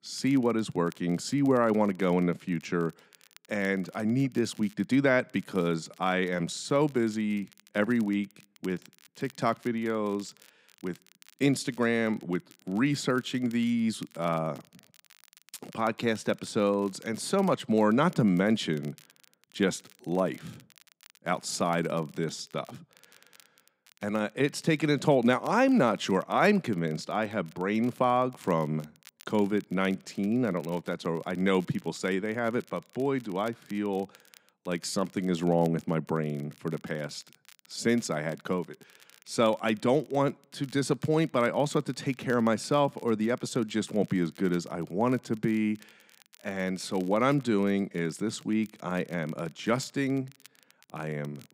see what is working, see where I want to go in the future. And I need this week to do that because I am so busy every week with. TikTok videos, with Instagram, with researching these uh, podcast episodes, and so much more, not to mention just life outside of this stuff. And uh, it's taken a toll. Now, I'm not sure, I'm convinced I have brain fog from COVID 19. I don't know if that's, I know people say they have it, but boy, do I feel like something is wrong with my brain for the past since I had COVID. So, I don't want to disappoint, but I also have to take care of myself, or the episode just won't be as good as I want it to be. And so, what I'm doing is this week I am adjusting, I am